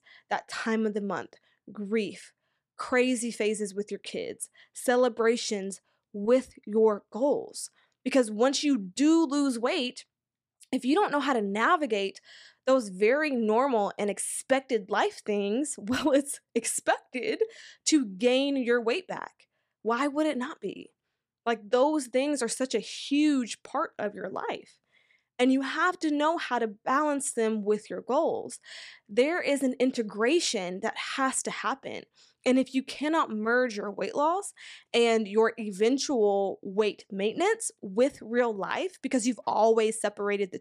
that time of the month, grief, crazy phases with your kids, celebrations with your goals. Because once you do lose weight, if you don't know how to navigate those very normal and expected life things, well, it's expected to gain your weight back. Why would it not be? Like those things are such a huge part of your life. And you have to know how to balance them with your goals. There is an integration that has to happen. And if you cannot merge your weight loss and your eventual weight maintenance with real life because you've always separated the